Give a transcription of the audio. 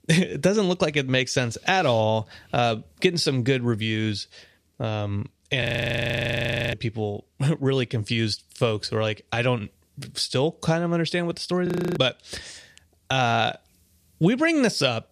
It doesn't look like it makes sense at all. Uh, getting some good reviews um, and really people, really confused folks who are like, "I don't still kind of understand what the story's But uh, we bring this up